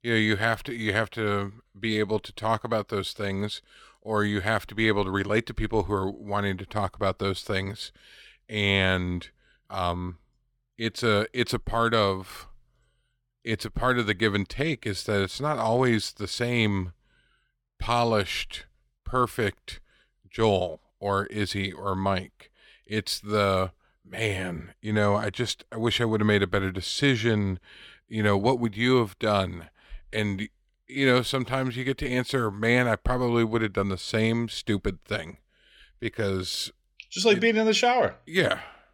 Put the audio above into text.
You know, you have to you have to be able to talk about those things, or you have to be able to relate to people who are wanting to talk about those things, and um, it's a it's a part of. It's a part of the give and take is that it's not always the same polished, perfect Joel or Izzy or Mike. It's the man, you know, I just, I wish I would have made a better decision. You know, what would you have done? And, you know, sometimes you get to answer, man, I probably would have done the same stupid thing because. Just like it, being in the shower. Yeah.